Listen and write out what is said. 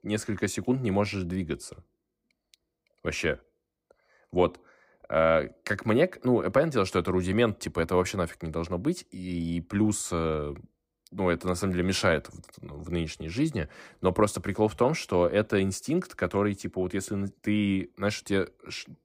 несколько секунд не можешь двигаться. Вообще. Вот. А, как мне, ну, я дело, что это рудимент, типа, это вообще нафиг не должно быть. И плюс, ну, это на самом деле мешает в, в нынешней жизни. Но просто прикол в том, что это инстинкт, который, типа, вот если ты, знаешь, что